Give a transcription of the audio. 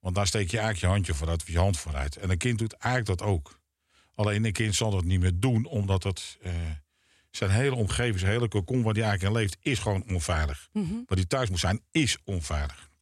Want daar steek je eigenlijk je handje voor uit. Hand en een kind doet eigenlijk dat ook. Alleen een kind zal dat niet meer doen, omdat dat eh, zijn hele omgeving, zijn hele cocoon waar hij eigenlijk in leeft, is gewoon onveilig. Mm-hmm. Waar hij thuis moet zijn, is onveilig.